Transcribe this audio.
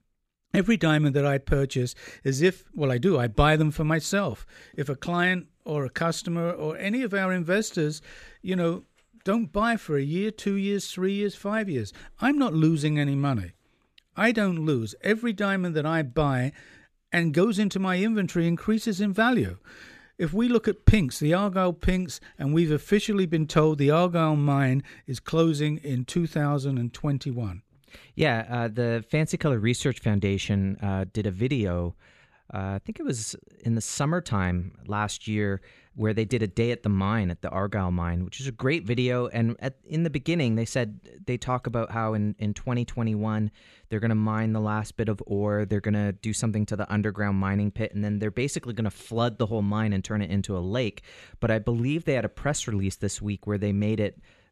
Every diamond that I purchase is if, well, I do, I buy them for myself. If a client or a customer or any of our investors, you know, don't buy for a year, two years, three years, five years, I'm not losing any money. I don't lose. Every diamond that I buy and goes into my inventory increases in value. If we look at pinks, the Argyle pinks, and we've officially been told the Argyle mine is closing in 2021. Yeah, uh, the Fancy Color Research Foundation uh, did a video. Uh, I think it was in the summertime last year where they did a day at the mine, at the Argyle mine, which is a great video. And at, in the beginning, they said they talk about how in, in 2021, they're going to mine the last bit of ore, they're going to do something to the underground mining pit, and then they're basically going to flood the whole mine and turn it into a lake. But I believe they had a press release this week where they made it